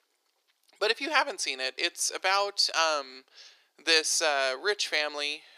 But if you haven't seen it, it's about um, this uh, rich family